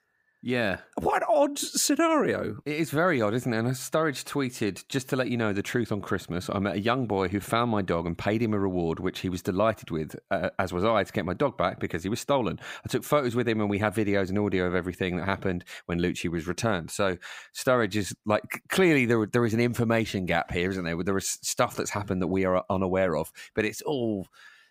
Yeah, what an odd scenario! It is very odd, isn't it? And Sturridge tweeted just to let you know the truth on Christmas. I met a young boy who found my dog and paid him a reward, which he was delighted with, uh, as was I, to get my dog back because he was stolen. I took photos with him, and we had videos and audio of everything that happened when Lucci was returned. So Sturridge is like clearly there. There is an information gap here, isn't there? There is stuff that's happened that we are unaware of, but it's all,